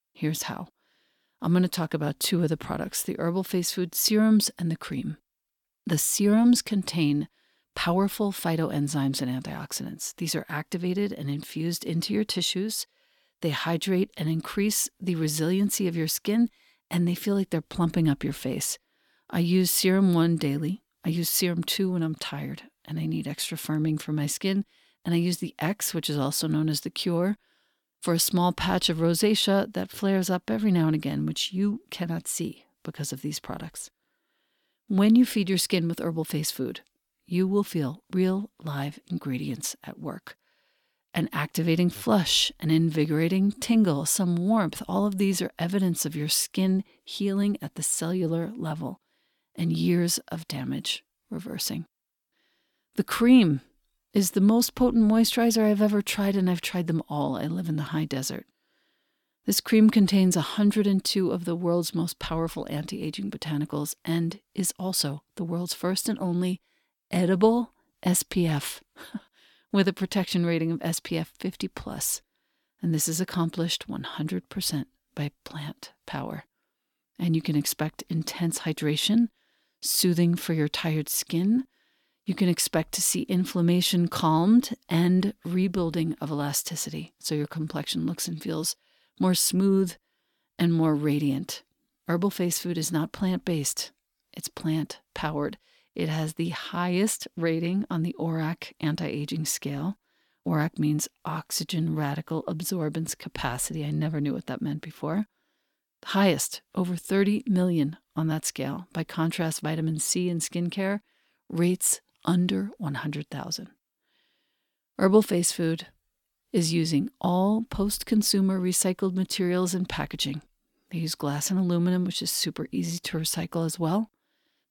here's how i'm going to talk about two of the products the herbal face food serums and the cream. The serums contain powerful phytoenzymes and antioxidants. These are activated and infused into your tissues. They hydrate and increase the resiliency of your skin, and they feel like they're plumping up your face. I use Serum 1 daily. I use Serum 2 when I'm tired and I need extra firming for my skin. And I use the X, which is also known as the Cure, for a small patch of rosacea that flares up every now and again, which you cannot see because of these products. When you feed your skin with herbal face food, you will feel real live ingredients at work. An activating flush, an invigorating tingle, some warmth, all of these are evidence of your skin healing at the cellular level and years of damage reversing. The cream is the most potent moisturizer I've ever tried, and I've tried them all. I live in the high desert. This cream contains 102 of the world's most powerful anti aging botanicals and is also the world's first and only edible SPF with a protection rating of SPF 50. Plus. And this is accomplished 100% by plant power. And you can expect intense hydration, soothing for your tired skin. You can expect to see inflammation calmed and rebuilding of elasticity so your complexion looks and feels. More smooth, and more radiant. Herbal face food is not plant based; it's plant powered. It has the highest rating on the ORAC anti-aging scale. ORAC means oxygen radical absorbance capacity. I never knew what that meant before. Highest over thirty million on that scale. By contrast, vitamin C in skincare rates under one hundred thousand. Herbal face food. Is using all post consumer recycled materials and packaging. They use glass and aluminum, which is super easy to recycle as well.